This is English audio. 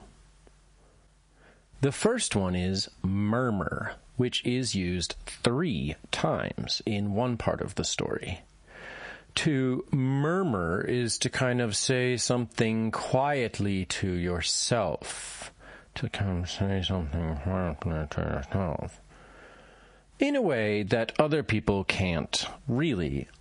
The first one is murmur, which is used. Three times in one part of the story. To murmur is to kind of say something quietly to yourself. To kind of say something quietly to yourself. In a way that other people can't really